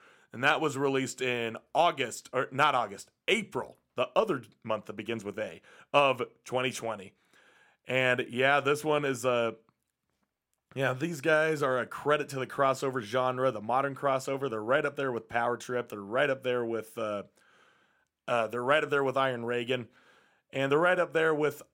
and that was released in August or not August, April, the other month that begins with A of 2020. And yeah, this one is a uh, yeah. These guys are a credit to the crossover genre, the modern crossover. They're right up there with Power Trip. They're right up there with uh, uh they're right up there with Iron Reagan, and they're right up there with